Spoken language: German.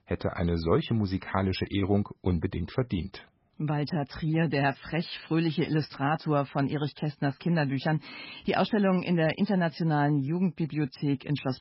hätte eine solche musikalische Ehrung unbedingt verdient. Walter Trier, der frech-fröhliche Illustrator von Erich Kästners Kinderbüchern. Die Ausstellung in der Internationalen Jugendbibliothek in Schloss